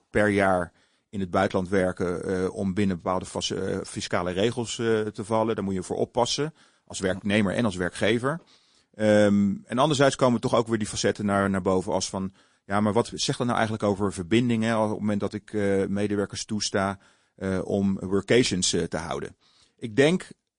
per jaar in het buitenland werken uh, om binnen bepaalde fiscale regels uh, te vallen. Daar moet je voor oppassen als werknemer en als werkgever. Um, en anderzijds komen er toch ook weer die facetten naar, naar boven als van, ja maar wat zegt dat nou eigenlijk over verbindingen op het moment dat ik uh, medewerkers toesta uh, om workations uh, te houden? Ik denk.